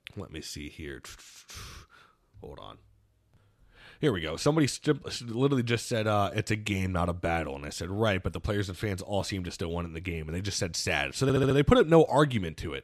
let me see here. Hold on. Here we go. Somebody st- literally just said uh, it's a game, not a battle, and I said right. But the players and fans all seem to still want it in the game, and they just said sad. So they put up no argument to